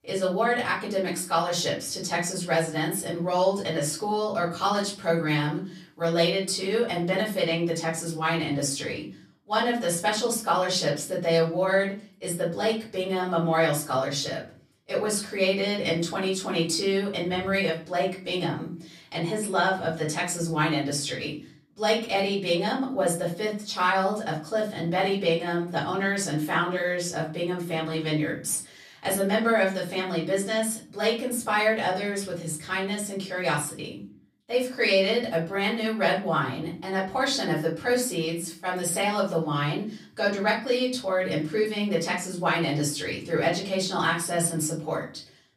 is award academic scholarships to Texas residents enrolled in a school or college program related to and benefiting the Texas wine industry. One of the special scholarships that they award is the Blake Bingham Memorial Scholarship. It was created in 2022 in memory of Blake Bingham and his love of the Texas wine industry. Blake Eddie Bingham was the fifth child of Cliff and Betty Bingham, the owners and founders of Bingham Family Vineyards. As a member of the family business, Blake inspired others with his kindness and curiosity. They've created a brand new red wine and a portion of the proceeds from the sale of the wine go directly toward improving the Texas wine industry through educational access and support.